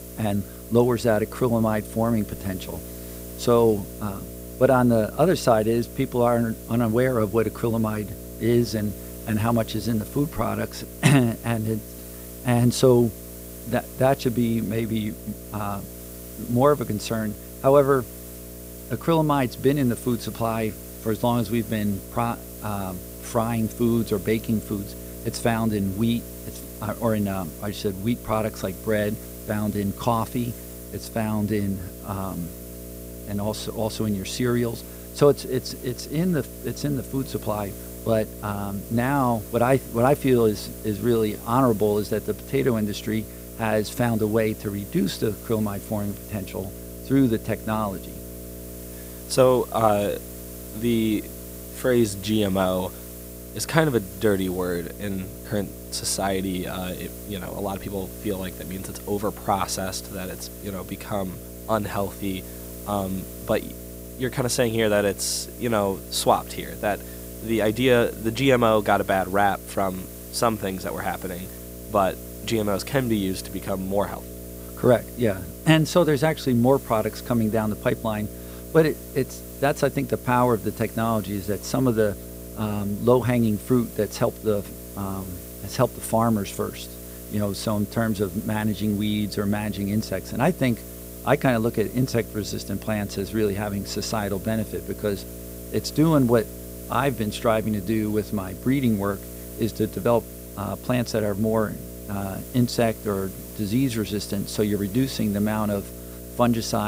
and lowers that acrylamide forming potential. So, uh, but on the other side is people are unaware of what acrylamide is and, and how much is in the food products. and, it's, and so that, that should be maybe uh, more of a concern. However, Acrylamide's been in the food supply for as long as we've been um, frying foods or baking foods. It's found in wheat, it's, or in, um, I said, wheat products like bread, found in coffee, it's found in, um, and also, also in your cereals. So it's, it's, it's, in, the, it's in the food supply. But um, now, what I, what I feel is, is really honorable is that the potato industry has found a way to reduce the acrylamide forming potential through the technology. So uh, the phrase GMO is kind of a dirty word in current society. Uh, it, you know, a lot of people feel like that means it's overprocessed, that it's you know become unhealthy. Um, but you're kind of saying here that it's you know swapped here that the idea the GMO got a bad rap from some things that were happening, but GMOs can be used to become more healthy. Correct. Yeah, and so there's actually more products coming down the pipeline. But it, it's that's I think the power of the technology is that some of the um, low hanging fruit that's helped the um, has helped the farmers first, you know. So in terms of managing weeds or managing insects, and I think I kind of look at insect resistant plants as really having societal benefit because it's doing what I've been striving to do with my breeding work is to develop uh, plants that are more uh, insect or disease resistant. So you're reducing the amount of